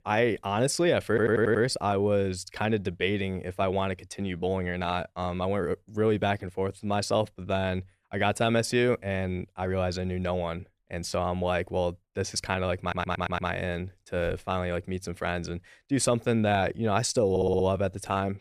I honestly, at first, I was kind of debating if I want to continue bowling or not. Um, I went r- really back and forth with myself, but then I got to MSU and I realized I knew no one. And so I'm like, well, this is kind of like my end to finally like meet some friends and do something that you know I still love at the time